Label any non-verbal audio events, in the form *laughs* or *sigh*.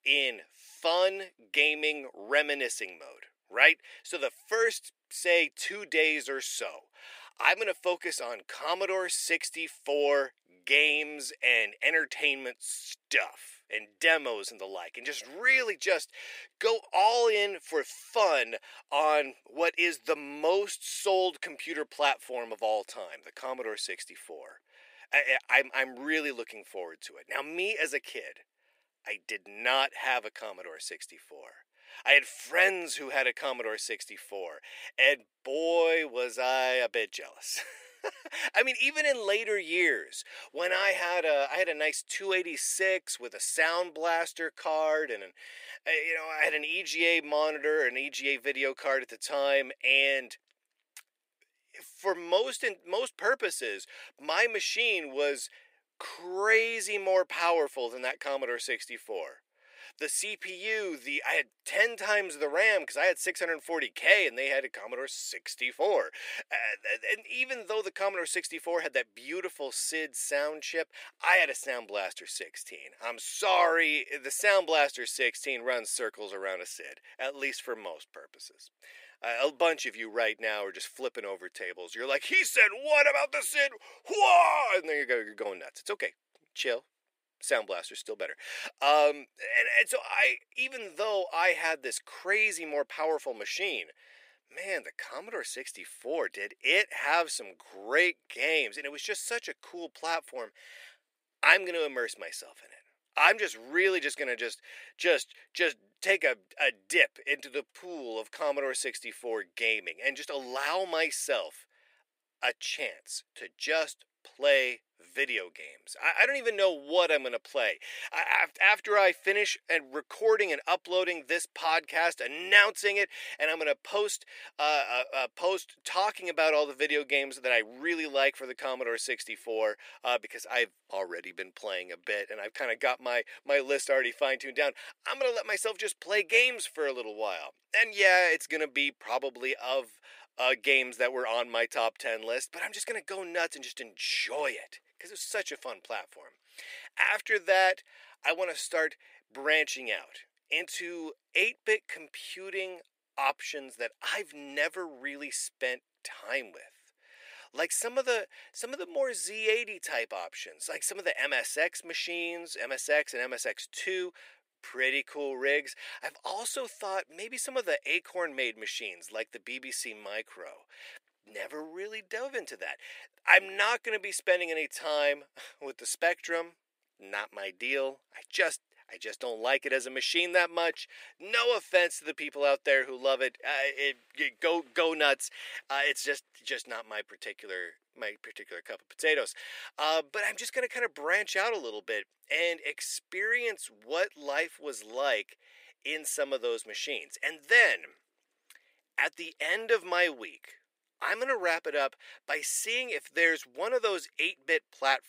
in fun gaming reminiscing mode, right? So, the first, say, two days or so, I'm going to focus on Commodore 64 games and entertainment stuff and demos and the like and just really just go all in for fun on what is the most sold computer platform of all time the commodore 64 I, I'm, I'm really looking forward to it now me as a kid i did not have a commodore 64 i had friends who had a commodore 64 and boy was i a bit jealous *laughs* I mean, even in later years, when I had a, I had a nice 286 with a Sound Blaster card, and an, you know, I had an EGA monitor, an EGA video card at the time, and for most, most purposes, my machine was crazy more powerful than that Commodore 64 the cpu the i had 10 times the ram because i had 640k and they had a commodore 64 and, and, and even though the commodore 64 had that beautiful sid sound chip i had a sound blaster 16 i'm sorry the sound blaster 16 runs circles around a sid at least for most purposes uh, a bunch of you right now are just flipping over tables you're like he said what about the sid whoa and then you're going nuts it's okay chill Sound Blaster, still better. Um, and, and so I, even though I had this crazy, more powerful machine, man, the Commodore 64. Did it have some great games? And it was just such a cool platform. I'm going to immerse myself in it. I'm just really just going to just just just take a a dip into the pool of Commodore 64 gaming and just allow myself a chance to just play video games I, I don't even know what i'm going to play I, after i finish and recording and uploading this podcast announcing it and i'm going to post a uh, uh, uh, post talking about all the video games that i really like for the commodore 64 uh, because i've already been playing a bit and i've kind of got my, my list already fine tuned down i'm going to let myself just play games for a little while and yeah it's going to be probably of uh, games that were on my top 10 list but i'm just going to go nuts and just enjoy it because it's such a fun platform. After that, I want to start branching out into 8-bit computing options that I've never really spent time with. Like some of the some of the more Z80 type options, like some of the MSX machines, MSX and MSX2, pretty cool rigs. I've also thought maybe some of the Acorn-made machines like the BBC Micro never really dove into that. I'm not gonna be spending any time with the spectrum, not my deal. I just I just don't like it as a machine that much. No offense to the people out there who love it. Uh, it, it go go nuts. Uh, it's just just not my particular my particular cup of potatoes. Uh, but I'm just gonna kind of branch out a little bit and experience what life was like in some of those machines. And then at the end of my week, I'm going to wrap it up by seeing if there's one of those 8 bit